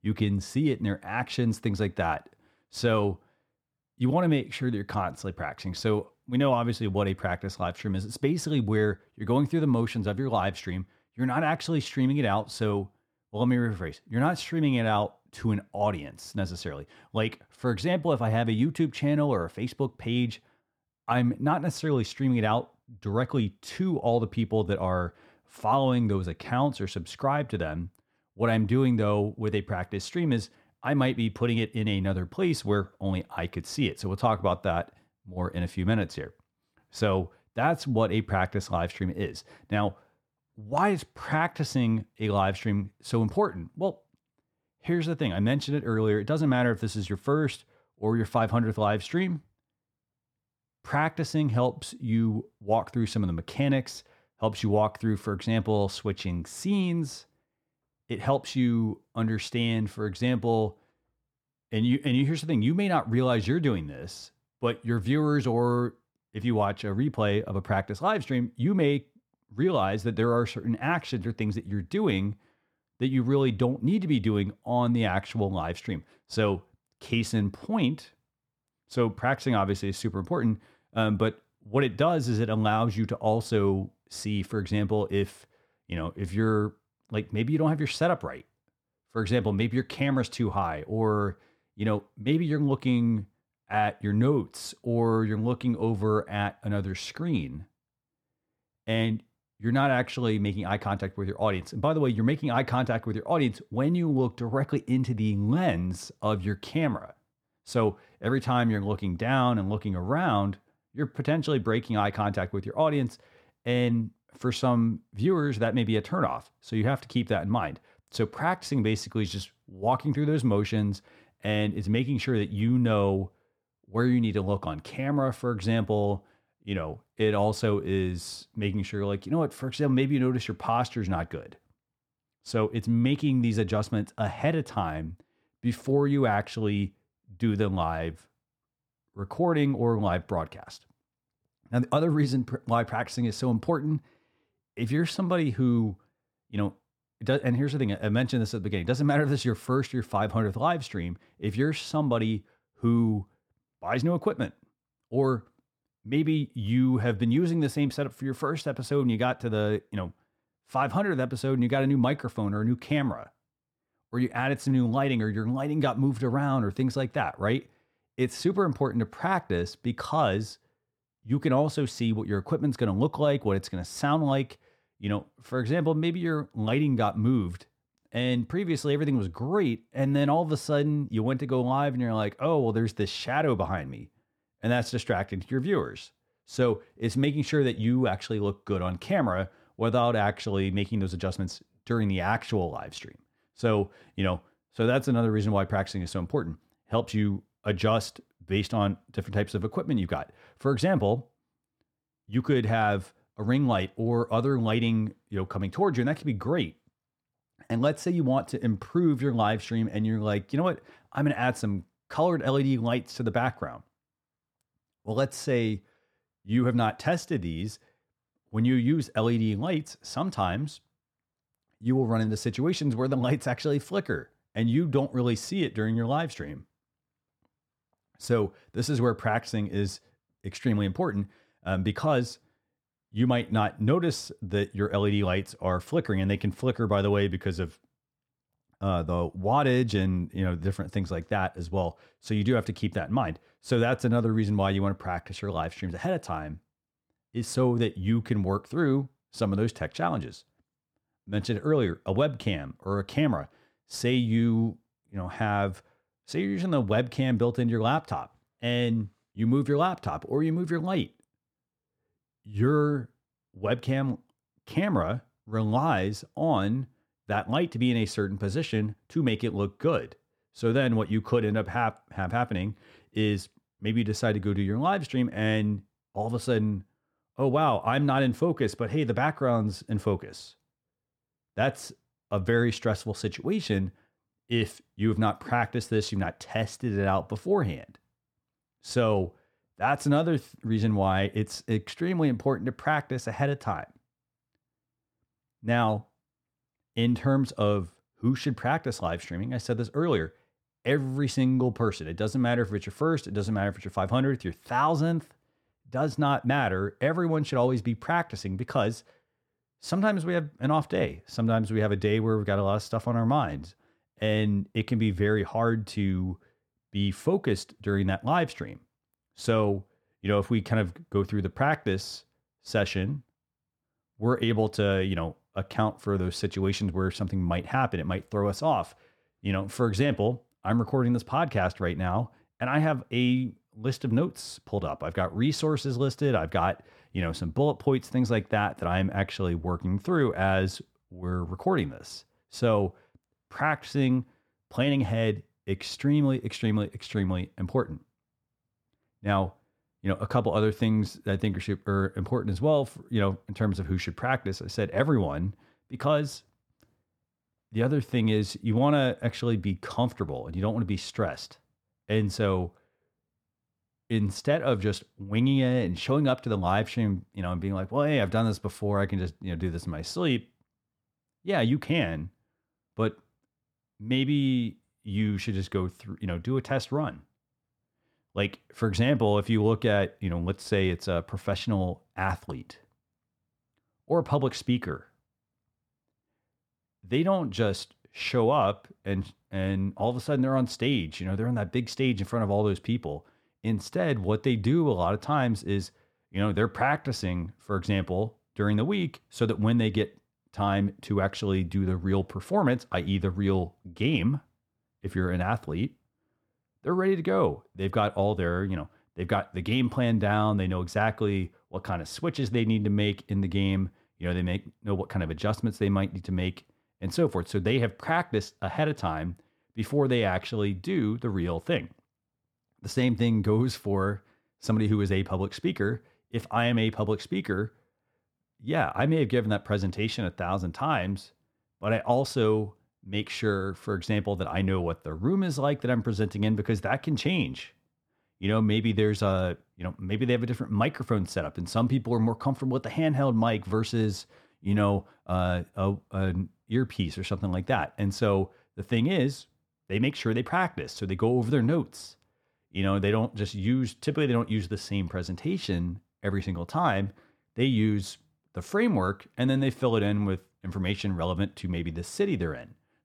you can see it in their actions, things like that. So, you want to make sure that you're constantly practicing. So, we know obviously what a practice live stream is. It's basically where you're going through the motions of your live stream. You're not actually streaming it out. So, well, let me rephrase you're not streaming it out to an audience necessarily. Like, for example, if I have a YouTube channel or a Facebook page, I'm not necessarily streaming it out directly to all the people that are following those accounts or subscribe to them what i'm doing though with a practice stream is i might be putting it in another place where only i could see it so we'll talk about that more in a few minutes here so that's what a practice live stream is now why is practicing a live stream so important well here's the thing i mentioned it earlier it doesn't matter if this is your first or your 500th live stream Practicing helps you walk through some of the mechanics, helps you walk through, for example, switching scenes. It helps you understand, for example, and you, and you, here's the thing you may not realize you're doing this, but your viewers, or if you watch a replay of a practice live stream, you may realize that there are certain actions or things that you're doing that you really don't need to be doing on the actual live stream. So, case in point, so practicing obviously is super important um, but what it does is it allows you to also see for example if you know if you're like maybe you don't have your setup right for example maybe your camera's too high or you know maybe you're looking at your notes or you're looking over at another screen and you're not actually making eye contact with your audience and by the way you're making eye contact with your audience when you look directly into the lens of your camera so, every time you're looking down and looking around, you're potentially breaking eye contact with your audience. And for some viewers, that may be a turnoff. So, you have to keep that in mind. So, practicing basically is just walking through those motions and it's making sure that you know where you need to look on camera, for example. You know, it also is making sure, you're like, you know what, for example, maybe you notice your posture is not good. So, it's making these adjustments ahead of time before you actually. Do the live recording or live broadcast. Now, the other reason why pr- practicing is so important. If you're somebody who, you know, does, and here's the thing: I mentioned this at the beginning. It doesn't matter if this is your first or your 500th live stream. If you're somebody who buys new equipment, or maybe you have been using the same setup for your first episode and you got to the, you know, 500th episode and you got a new microphone or a new camera or you added some new lighting or your lighting got moved around or things like that right it's super important to practice because you can also see what your equipment's going to look like what it's going to sound like you know for example maybe your lighting got moved and previously everything was great and then all of a sudden you went to go live and you're like oh well there's this shadow behind me and that's distracting to your viewers so it's making sure that you actually look good on camera without actually making those adjustments during the actual live stream so, you know, so that's another reason why practicing is so important. Helps you adjust based on different types of equipment you've got. For example, you could have a ring light or other lighting, you know, coming towards you, and that could be great. And let's say you want to improve your live stream and you're like, you know what? I'm going to add some colored LED lights to the background. Well, let's say you have not tested these. When you use LED lights, sometimes, you will run into situations where the lights actually flicker and you don't really see it during your live stream so this is where practicing is extremely important um, because you might not notice that your led lights are flickering and they can flicker by the way because of uh, the wattage and you know different things like that as well so you do have to keep that in mind so that's another reason why you want to practice your live streams ahead of time is so that you can work through some of those tech challenges mentioned earlier a webcam or a camera say you you know have say you're using the webcam built into your laptop and you move your laptop or you move your light your webcam camera relies on that light to be in a certain position to make it look good so then what you could end up hap- have happening is maybe you decide to go do your live stream and all of a sudden oh wow i'm not in focus but hey the background's in focus that's a very stressful situation if you have not practiced this, you've not tested it out beforehand. So, that's another th- reason why it's extremely important to practice ahead of time. Now, in terms of who should practice live streaming, I said this earlier every single person, it doesn't matter if it's your first, it doesn't matter if it's your 500th, your thousandth, does not matter. Everyone should always be practicing because Sometimes we have an off day. Sometimes we have a day where we've got a lot of stuff on our minds, and it can be very hard to be focused during that live stream. So, you know, if we kind of go through the practice session, we're able to, you know, account for those situations where something might happen. It might throw us off. You know, for example, I'm recording this podcast right now, and I have a List of notes pulled up. I've got resources listed. I've got, you know, some bullet points, things like that, that I'm actually working through as we're recording this. So, practicing, planning ahead, extremely, extremely, extremely important. Now, you know, a couple other things that I think are important as well, for, you know, in terms of who should practice. I said everyone, because the other thing is you want to actually be comfortable and you don't want to be stressed. And so, Instead of just winging it and showing up to the live stream, you know, and being like, well, hey, I've done this before. I can just, you know, do this in my sleep. Yeah, you can, but maybe you should just go through, you know, do a test run. Like, for example, if you look at, you know, let's say it's a professional athlete or a public speaker, they don't just show up and, and all of a sudden they're on stage, you know, they're on that big stage in front of all those people. Instead, what they do a lot of times is, you know, they're practicing, for example, during the week so that when they get time to actually do the real performance, i.e., the real game if you're an athlete, they're ready to go. They've got all their, you know, they've got the game plan down, they know exactly what kind of switches they need to make in the game, you know, they make know what kind of adjustments they might need to make and so forth. So they have practiced ahead of time before they actually do the real thing. The same thing goes for somebody who is a public speaker. If I am a public speaker, yeah, I may have given that presentation a thousand times, but I also make sure for example that I know what the room is like that I'm presenting in because that can change. You know, maybe there's a, you know, maybe they have a different microphone setup and some people are more comfortable with the handheld mic versus, you know, uh, a an earpiece or something like that. And so the thing is, they make sure they practice. So they go over their notes, you know, they don't just use, typically, they don't use the same presentation every single time. They use the framework and then they fill it in with information relevant to maybe the city they're in.